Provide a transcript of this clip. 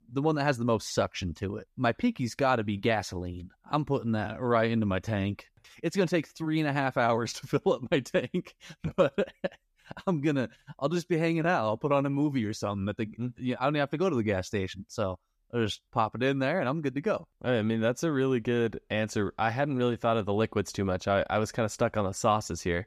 the one that has the most suction to it. My pinky's got to be gasoline. I'm putting that right into my tank. It's going to take three and a half hours to fill up my tank, but I'm going to, I'll just be hanging out. I'll put on a movie or something. At the, you know, I don't have to go to the gas station. So I'll just pop it in there and I'm good to go. Right, I mean, that's a really good answer. I hadn't really thought of the liquids too much. I, I was kind of stuck on the sauces here.